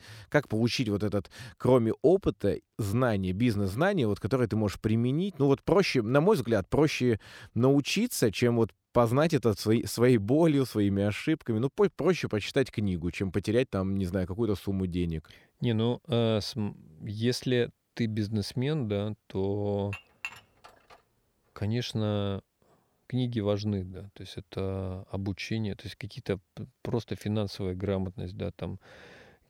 как получить вот этот, кроме опыта, знание, бизнес-знание, вот которое ты можешь применить, ну вот проще, на мой взгляд, проще научиться, чем вот познать это своей болью, своими ошибками, ну, проще прочитать книгу, чем потерять, там, не знаю, какую-то сумму денег. Не, ну, если ты бизнесмен, да, то конечно книги важны, да, то есть это обучение, то есть какие-то просто финансовая грамотность, да, там,